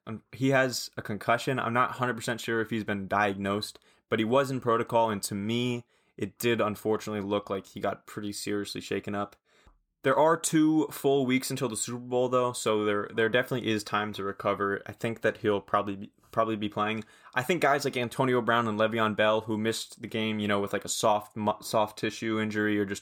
Um, he has a concussion. I'm not 100 percent sure if he's been diagnosed, but he was in protocol, and to me, it did unfortunately look like he got pretty seriously shaken up. There are two full weeks until the Super Bowl, though, so there there definitely is time to recover. I think that he'll probably be, probably be playing. I think guys like Antonio Brown and Le'Veon Bell, who missed the game, you know, with like a soft soft tissue injury or